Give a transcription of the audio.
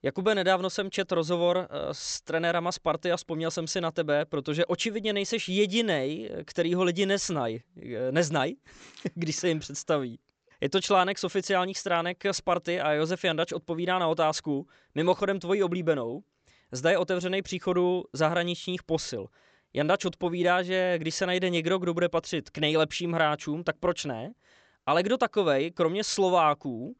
Jakube, nedávno jsem čet rozhovor s trenérama z party a vzpomněl jsem si na tebe, protože očividně nejseš jedinej, který ho lidi neznají, když se jim představí. Je to článek z oficiálních stránek Sparty a Josef Jandač odpovídá na otázku, mimochodem tvoji oblíbenou, zda je otevřený příchodu zahraničních posil. Jandač odpovídá, že když se najde někdo, kdo bude patřit k nejlepším hráčům, tak proč ne? Ale kdo takovej, kromě Slováků,